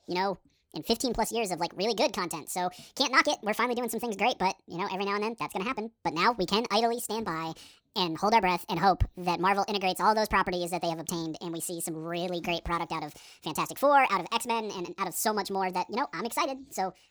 you know in fifteen plus years of like really good content, so can't knock it. We're finally doing some things great, but you know, every now and then that's going to happen but now we can idly stand by and hold our breath and hope that marvel integrates all those properties that they have obtained and we see some really great product out of fantastic four out of x-men and out of so much more that you know i'm excited so